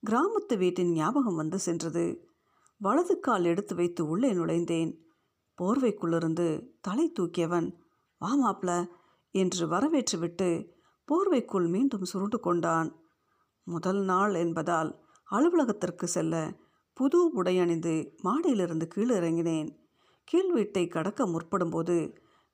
கிராமத்து வீட்டின் ஞாபகம் வந்து சென்றது வலதுக்கால் எடுத்து வைத்து உள்ளே நுழைந்தேன் போர்வைக்குள்ளிருந்து தலை தூக்கியவன் வாமாப்ள என்று வரவேற்றுவிட்டு போர்வைக்குள் மீண்டும் சுருண்டு கொண்டான் முதல் நாள் என்பதால் அலுவலகத்திற்கு செல்ல புது உடை அணிந்து இறங்கினேன் கீழ் வீட்டை கடக்க முற்படும்போது